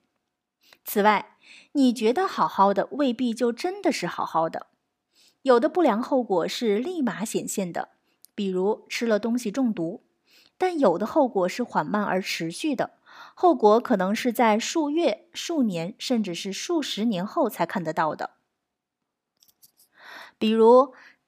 。此外，你觉得好好的未必就真的是好好的。有的不良后果是立马显现的，比如吃了东西中毒；但有的后果是缓慢而持续的，后果可能是在数月、数年，甚至是数十年后才看得到的，比如。